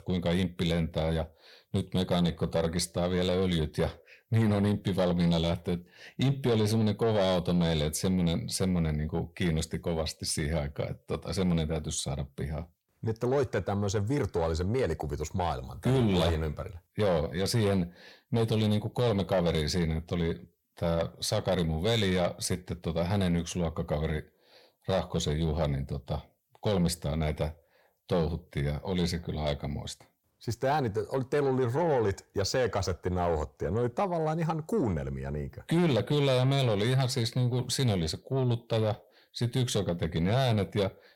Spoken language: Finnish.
kuinka imppi lentää ja nyt mekaanikko tarkistaa vielä öljyt ja, niin on Imppi valmiina lähteä. Imppi oli semmoinen kova auto meille, että semmoinen, semmoinen niinku kiinnosti kovasti siihen aikaan, että tota, semmoinen täytyisi saada pihaan. Niin että loitte tämmöisen virtuaalisen mielikuvitusmaailman alajen ympärille. Joo ja siihen meitä oli niinku kolme kaveria siinä, että oli tämä Sakari mun veli ja sitten tota, hänen yksi luokkakaveri Rahkosen Juha, niin tota, kolmestaan näitä touhuttiin ja oli se kyllä aikamoista. Siis te äänit, teillä oli roolit ja se kasetti nauhoittiin. Ne oli tavallaan ihan kuunnelmia niinkö? Kyllä, kyllä. Ja meillä oli ihan siis, niin kuin oli se kuuluttaja. Sitten yksi, joka teki ne äänet ja